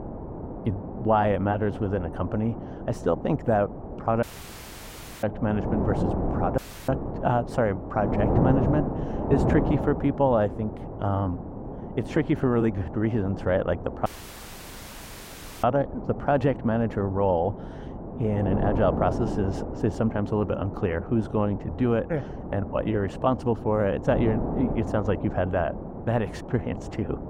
In why it matters within a company. I still think that product management versus product, uh, sorry, project management, is tricky for people. I think um, it's tricky for really good reasons, right? Like the product, the project manager role in an agile process is, is sometimes a little bit unclear. Who's going to do it, yeah. and what you're responsible for. It's that It sounds like you've had that that experience too.